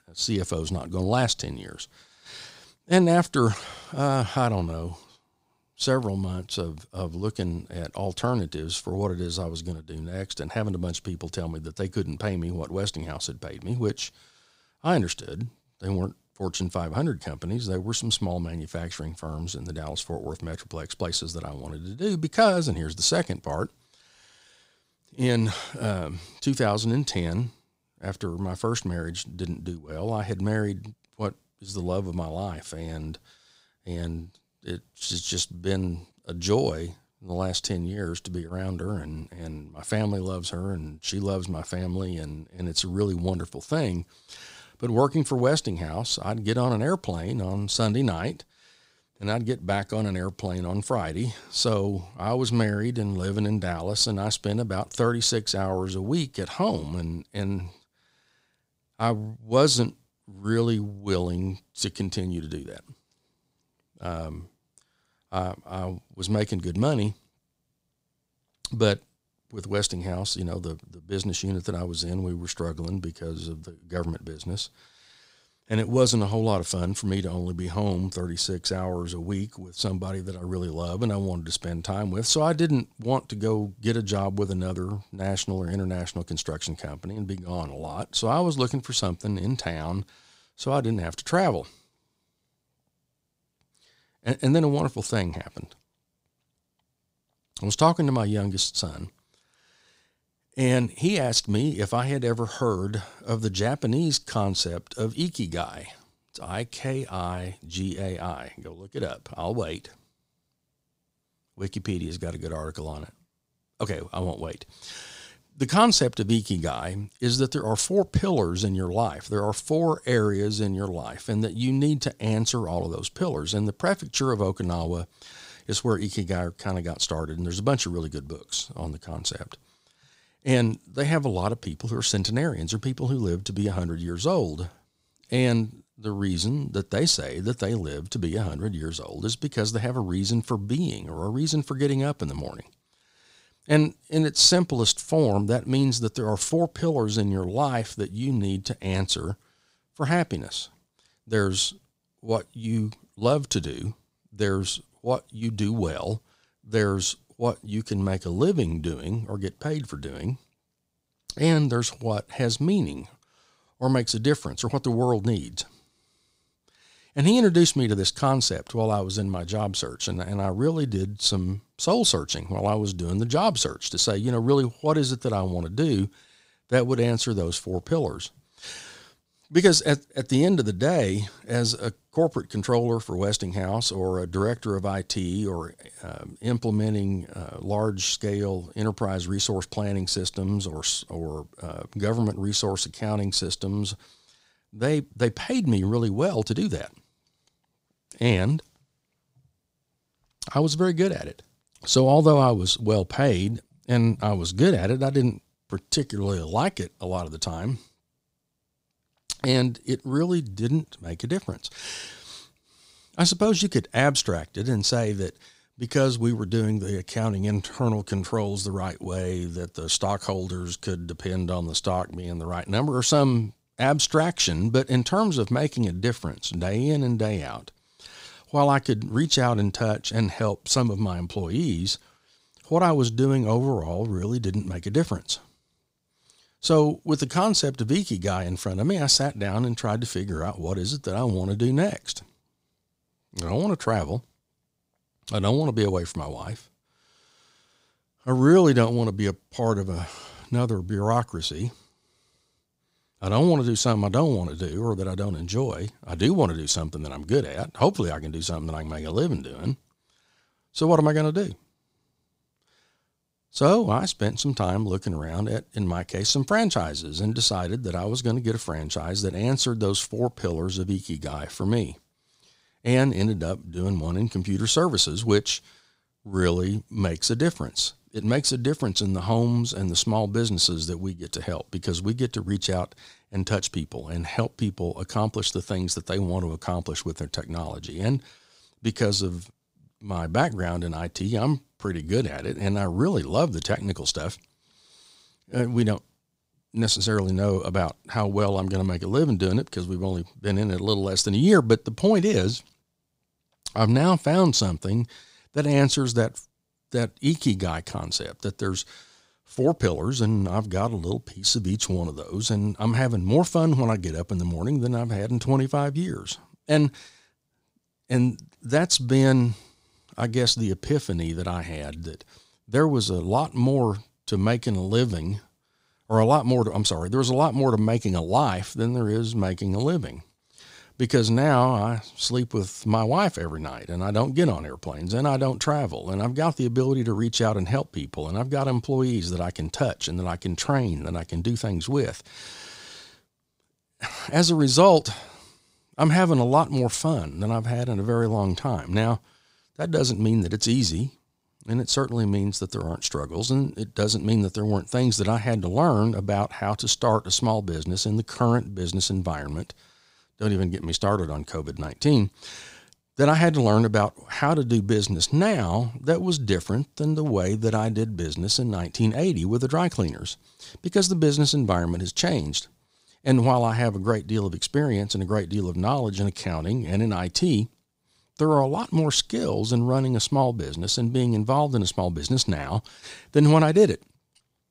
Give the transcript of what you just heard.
a cfo's not going to last 10 years. and after, uh, i don't know, several months of, of looking at alternatives for what it is i was going to do next, and having a bunch of people tell me that they couldn't pay me what westinghouse had paid me, which i understood they weren't. Fortune 500 companies they were some small manufacturing firms in the Dallas-Fort Worth metroplex places that I wanted to do because and here's the second part in uh, 2010 after my first marriage didn't do well I had married what is the love of my life and and it's just been a joy in the last 10 years to be around her and and my family loves her and she loves my family and and it's a really wonderful thing but working for Westinghouse, I'd get on an airplane on Sunday night, and I'd get back on an airplane on Friday. So I was married and living in Dallas, and I spent about thirty-six hours a week at home. and And I wasn't really willing to continue to do that. Um, I, I was making good money, but. With Westinghouse, you know, the, the business unit that I was in, we were struggling because of the government business. And it wasn't a whole lot of fun for me to only be home 36 hours a week with somebody that I really love and I wanted to spend time with. So I didn't want to go get a job with another national or international construction company and be gone a lot. So I was looking for something in town so I didn't have to travel. And, and then a wonderful thing happened I was talking to my youngest son. And he asked me if I had ever heard of the Japanese concept of Ikigai. It's I K I G A I. Go look it up. I'll wait. Wikipedia's got a good article on it. Okay, I won't wait. The concept of Ikigai is that there are four pillars in your life, there are four areas in your life, and that you need to answer all of those pillars. And the prefecture of Okinawa is where Ikigai kind of got started. And there's a bunch of really good books on the concept and they have a lot of people who are centenarians or people who live to be a hundred years old and the reason that they say that they live to be a hundred years old is because they have a reason for being or a reason for getting up in the morning. and in its simplest form that means that there are four pillars in your life that you need to answer for happiness there's what you love to do there's what you do well there's. What you can make a living doing or get paid for doing, and there's what has meaning or makes a difference or what the world needs. And he introduced me to this concept while I was in my job search, and I really did some soul searching while I was doing the job search to say, you know, really, what is it that I want to do that would answer those four pillars? Because at, at the end of the day, as a corporate controller for Westinghouse or a director of IT or uh, implementing uh, large scale enterprise resource planning systems or, or uh, government resource accounting systems, they, they paid me really well to do that. And I was very good at it. So, although I was well paid and I was good at it, I didn't particularly like it a lot of the time. And it really didn't make a difference. I suppose you could abstract it and say that because we were doing the accounting internal controls the right way, that the stockholders could depend on the stock being the right number or some abstraction, but in terms of making a difference day in and day out, while I could reach out and touch and help some of my employees, what I was doing overall really didn't make a difference. So, with the concept of Icky Guy in front of me, I sat down and tried to figure out what is it that I want to do next. I don't want to travel. I don't want to be away from my wife. I really don't want to be a part of a, another bureaucracy. I don't want to do something I don't want to do or that I don't enjoy. I do want to do something that I'm good at. Hopefully, I can do something that I can make a living doing. So, what am I going to do? So, I spent some time looking around at, in my case, some franchises and decided that I was going to get a franchise that answered those four pillars of Ikigai for me. And ended up doing one in computer services, which really makes a difference. It makes a difference in the homes and the small businesses that we get to help because we get to reach out and touch people and help people accomplish the things that they want to accomplish with their technology. And because of my background in IT, I'm pretty good at it and I really love the technical stuff. Uh, we don't necessarily know about how well I'm going to make a living doing it because we've only been in it a little less than a year. But the point is, I've now found something that answers that, that guy concept that there's four pillars and I've got a little piece of each one of those. And I'm having more fun when I get up in the morning than I've had in 25 years. And, and that's been, I guess the epiphany that I had that there was a lot more to making a living, or a lot more to, I'm sorry, there was a lot more to making a life than there is making a living. Because now I sleep with my wife every night and I don't get on airplanes and I don't travel and I've got the ability to reach out and help people and I've got employees that I can touch and that I can train and I can do things with. As a result, I'm having a lot more fun than I've had in a very long time. Now, that doesn't mean that it's easy, and it certainly means that there aren't struggles, and it doesn't mean that there weren't things that I had to learn about how to start a small business in the current business environment. Don't even get me started on COVID 19. That I had to learn about how to do business now that was different than the way that I did business in 1980 with the dry cleaners, because the business environment has changed. And while I have a great deal of experience and a great deal of knowledge in accounting and in IT, there are a lot more skills in running a small business and being involved in a small business now than when i did it